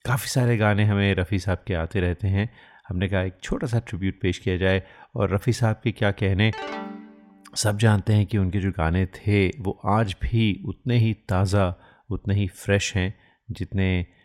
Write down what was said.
काफ़ी सारे गाने हमें रफ़ी साहब के आते रहते हैं हमने कहा एक छोटा सा ट्रिब्यूट पेश किया जाए और रफ़ी साहब के क्या कहने सब जानते हैं कि उनके जो गाने थे वो आज भी उतने ही ताज़ा उतने ही फ्रेश हैं जितने